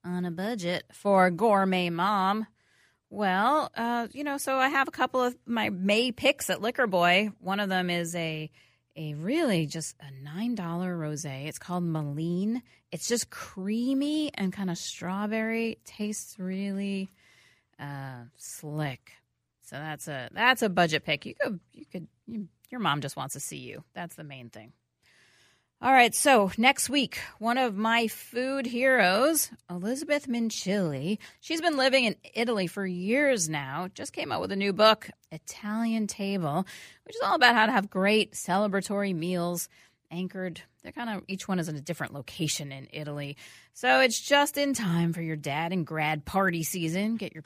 on a budget for Gourmet Mom well uh, you know so i have a couple of my may picks at liquor boy one of them is a, a really just a nine dollar rose it's called maline it's just creamy and kind of strawberry it tastes really uh, slick so that's a, that's a budget pick you could, you could you, your mom just wants to see you that's the main thing all right, so next week, one of my food heroes, Elizabeth Mincilli, she's been living in Italy for years now. Just came out with a new book, Italian Table, which is all about how to have great celebratory meals anchored. They're kind of, each one is in a different location in Italy. So it's just in time for your dad and grad party season. Get your